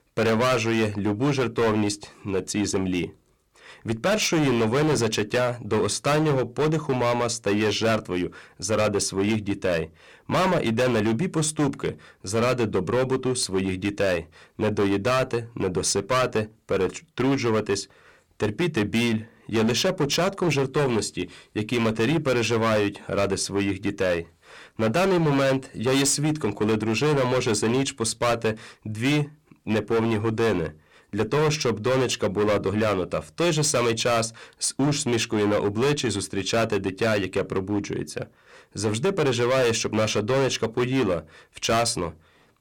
переважує любу жертовність на цій землі. Від першої новини зачаття до останнього подиху мама стає жертвою заради своїх дітей. Мама іде на любі поступки заради добробуту своїх дітей, недоїдати, не досипати, перетруджуватись, терпіти біль є лише початком жертовності, які матері переживають ради своїх дітей. На даний момент я є свідком, коли дружина може за ніч поспати дві неповні години. Для того щоб донечка була доглянута в той же самий час з усмішкою на обличчі зустрічати дитя, яке пробуджується, завжди переживає, щоб наша донечка поїла вчасно,